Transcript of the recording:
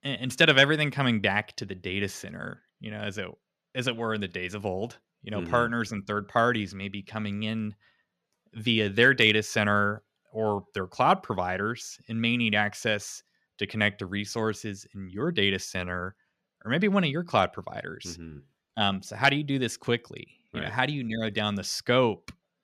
Instead of everything coming back to the data center, you know, as it as it were in the days of old, you know, mm-hmm. partners and third parties may be coming in via their data center or their cloud providers and may need access to connect to resources in your data center or maybe one of your cloud providers. Mm-hmm. Um, so, how do you do this quickly? You right. know, How do you narrow down the scope